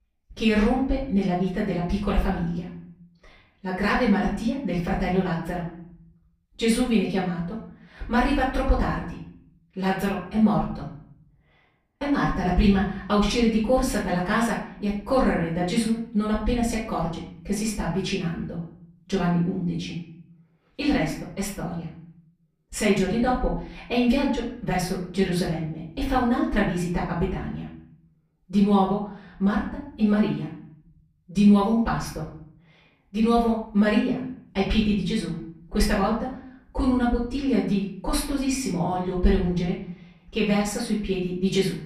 che irrompe nella vita della piccola famiglia. La grave malattia del fratello Lazzaro. Gesù viene chiamato, ma arriva troppo tardi. Lazzaro è morto. È Marta la prima a uscire di corsa dalla casa e a correre da Gesù non appena si accorge che si sta avvicinando. Giovanni XI. Il resto è storia. Sei giorni dopo è in viaggio verso Gerusalemme e fa un'altra visita a Betania. Di nuovo Marta e Maria. Di nuovo un pasto. Di nuovo Maria ai piedi di Gesù. Questa volta con una bottiglia di costosissimo olio per ungere che versa sui piedi di Gesù.